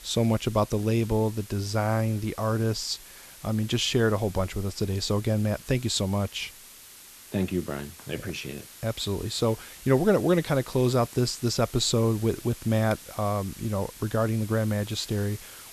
so much about the label, the design, the artists. I mean, just shared a whole bunch with us today. So again, Matt, thank you so much. Thank you, Brian. I appreciate yeah. it. Absolutely. So you know, we're gonna we're gonna kind of close out this this episode with with Matt, um, you know, regarding the Grand Magistery,